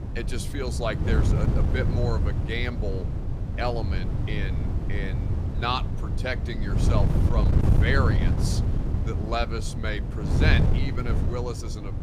it just feels like there's a, a bit more of a gamble element in, in not protecting yourself from variance that Levis may present, even if Willis isn't a,